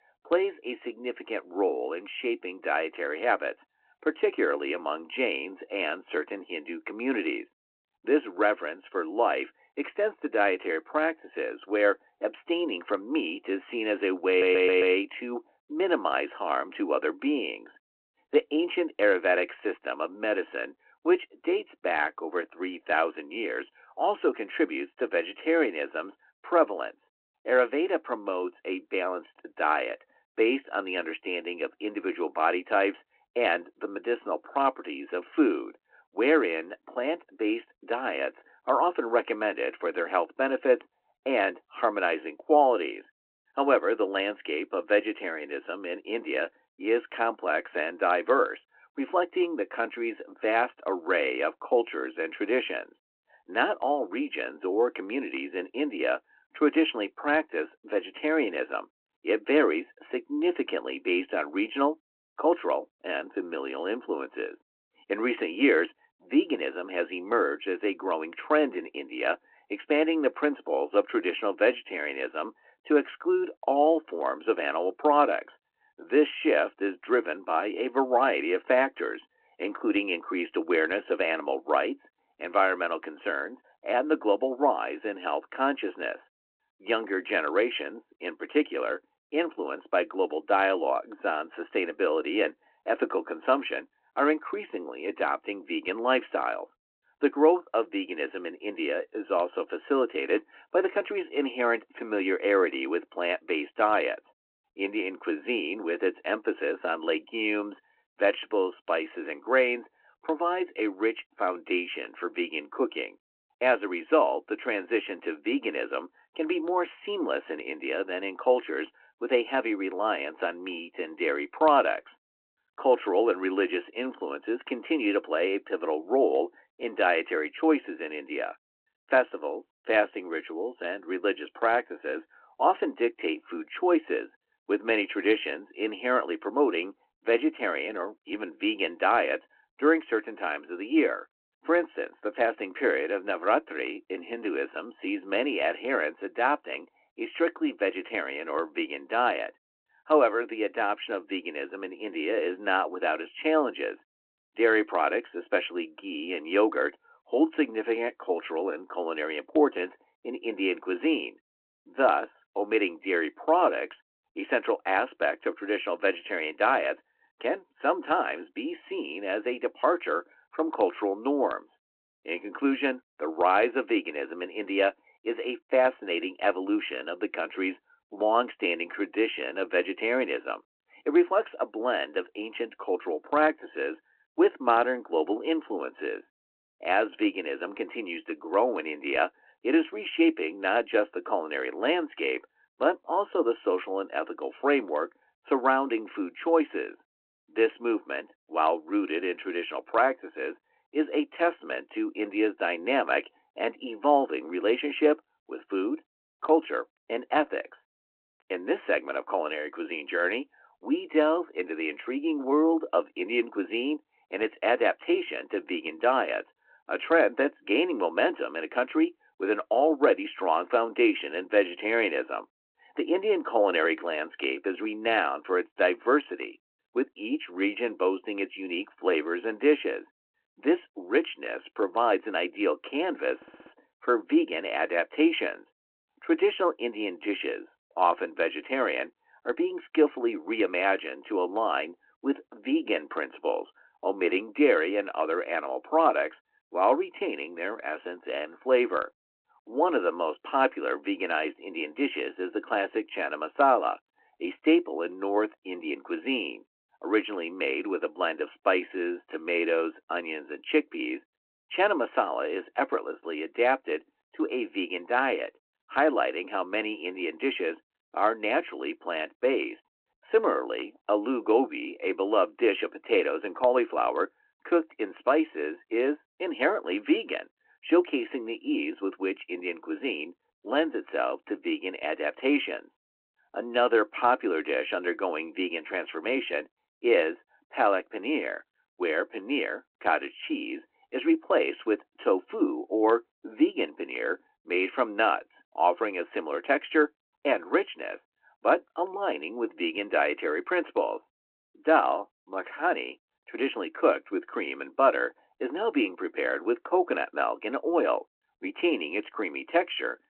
plays a significant role in shaping dietary habits. Particularly among Jains and certain Hindu communities. This reverence for life extends to dietary practices where abstaining from meat is seen as a way to minimize harm to other beings. The ancient Ayurvedic system of medicine, which dates back over 3,000 years, also contributes to vegetarianism's prevalence. Ayurveda promotes a balanced diet based on the understanding of individual body types. And the medicinal properties of food, wherein plant based diets are often recommended for their health benefits and harmonizing qualities. However, the landscape of vegetarianism in India is complex and diverse, reflecting the country's vast array of cultures and traditions. Not all regions or communities in India traditionally practice vegetarianism, it varies significantly based on regional, Cultural and familial influences. In recent years, veganism has emerged as a growing trend in India, expanding the principles of traditional vegetarianism to exclude all forms of animal products. This shift is driven by a variety of factors, including increased awareness of animal rights, environmental concerns, and the global rise in health consciousness. Younger generations, in particular, influenced by global dialogues on sustainability and ethical consumption are increasingly adopting vegan lifestyles the growth of veganism in india is also facilitated by the country's inherent familiarity with plant-based diets indian cuisine with its emphasis on legumes vegetables spices and grains provides a rich foundation for vegan cooking as a result the transition to veganism can be more seamless in india than in cultures with a heavy reliance on meat and dairy products. Cultural and religious influences continue to play a pivotal role in dietary choices in India. Festivals, fasting rituals, and religious practices often dictate food choices, with many traditions inherently promoting vegetarian or even vegan diets during certain times of the year. For instance, the fasting period of Navratri in Hinduism sees many adherents adopting. A strictly vegetarian or vegan diet. However, the adoption of veganism in India is not without its challenges. Dairy products, especially ghee and yogurt, hold significant cultural and culinary importance in Indian cuisine. Thus, omitting dairy products, a central aspect of traditional vegetarian diets, can sometimes be seen as a departure from cultural norms. In conclusion, the rise of veganism in India. Is a fascinating evolution of the country's long standing tradition of vegetarianism. It reflects a blend of ancient cultural practices with modern global influences. As veganism continues to grow in India, it is reshaping not just the culinary landscape, but also the social and ethical framework surrounding food choices. This movement, while rooted in traditional practices, is a testament to India's dynamic. And evolving relationship with food, culture, and ethics. In this segment of Culinary Cuisine Journey, we delve into the intriguing world of Indian cuisine and its adaptation to vegan diets, a trend that's gaining momentum in a country with an already strong foundation in vegetarianism. The Indian culinary landscape is renowned for its diversity, with each region boasting its unique flavors and dishes. This richness provides an ideal canvas for vegan adaptations. Traditional Indian dishes, often vegetarian, are being skillfully reimagined to align with vegan principles, omitting dairy and other animal products while retaining their essence and flavor. One of the most popular veganized Indian dishes is the classic Chana Masala, a staple in North Indian cuisine. Originally made with a blend of spices, tomatoes, onions, and chickpeas, chana masala is effortlessly adapted to a vegan diet, highlighting how many Indian dishes are naturally plant-based. Similarly, aloo gobi, a beloved dish of potatoes and cauliflower cooked in spices, is inherently vegan, showcasing the ease with which Indian cuisine lends itself to vegan adaptations. Another popular dish undergoing vegan transformation is Palak Paneer, where Paneer, cottage cheese, is replaced with tofu or vegan paneer made from nuts, offering a similar texture and richness, but aligning with vegan dietary principles. Dal, Makhani, traditionally cooked with cream and butter, is now being prepared with coconut milk and oil, retaining its creamy texture